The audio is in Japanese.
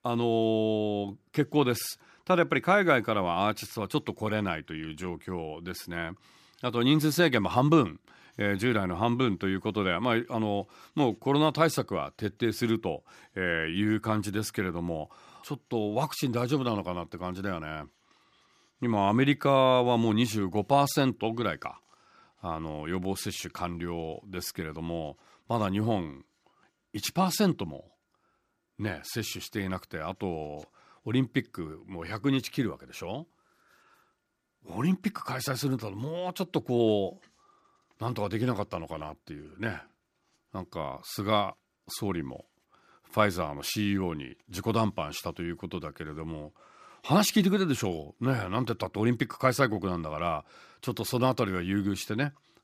あのー、結構です、ただやっぱり海外からはアーティストはちょっと来れないという状況ですねあと人数制限も半分、えー、従来の半分ということで、まああのー、もうコロナ対策は徹底するという感じですけれどもちょっとワクチン大丈夫ななのかなって感じだよね今、アメリカはもう25%ぐらいか。あの予防接種完了ですけれどもまだ日本1%も、ね、接種していなくてあとオリンピックもう100日切るわけでしょオリンピック開催するんだったらもうちょっとこうなんとかできなかったのかなっていうねなんか菅総理もファイザーの CEO に自己談判したということだけれども。話聞いてくれ言ったってオリンピック開催国なんだからちょっとその辺りは優遇してね